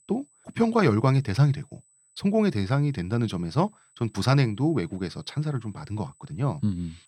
호평과 열광의 대상이 되고. 성공의 대상이 된다는 점에서 전 부산행도 외국에서 찬사를 좀 받은 것 같거든요.